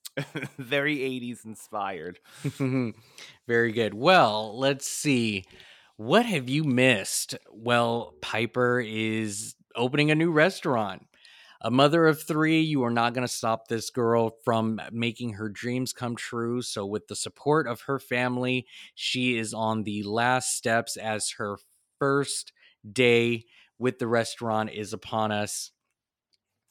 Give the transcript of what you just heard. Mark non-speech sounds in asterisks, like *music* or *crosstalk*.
*laughs* very eighties <80s> inspired. *laughs* very good. Well, let's see what have you missed. Well, Piper is opening a new restaurant. A mother of three, you are not going to stop this girl from making her dreams come true. So, with the support of her family, she is on the last steps as her first day with the restaurant is upon us.